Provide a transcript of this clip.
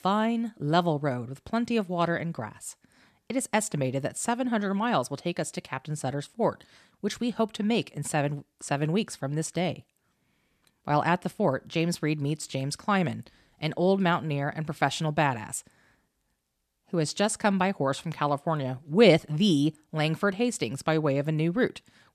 fine, level road with plenty of water and grass. It is estimated that 700 miles will take us to Captain Sutter's fort, which we hope to make in seven, seven weeks from this day. While at the fort, James Reed meets James Clyman an old mountaineer and professional badass who has just come by horse from California with the Langford Hastings by way of a new route,